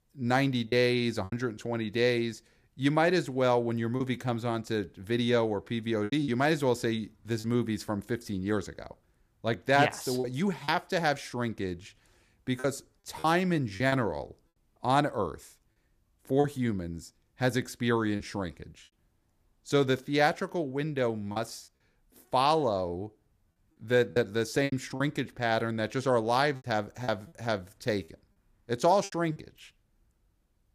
90 days, 120 days, you might as well when your movie comes onto video or PVOD you might as well say this movie's from 15 years ago. Like, that's yes. the way you have to have shrinkage because time in general on Earth for humans has experienced shrinkage. So, the theatrical window must follow the the, the same shrinkage pattern that just our lives have, have, have taken. It's all shrinkage,